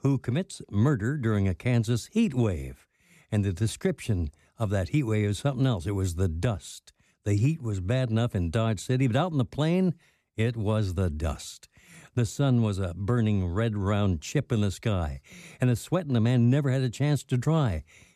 commits murder during a Kansas heat wave. And the description of that heat wave is something else. It was the dust. The heat was bad enough in Dodge City, but out in the plain, it was the dust the sun was a burning red round chip in the sky and the sweat in a man never had a chance to dry